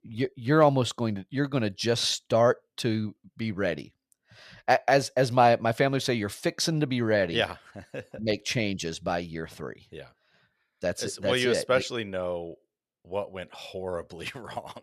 You're almost going to. You're going to just start to be ready, as as my my family say. You're fixing to be ready. Yeah. Make changes by year three. Yeah. That's, it, that's well. You it. especially it, know what went horribly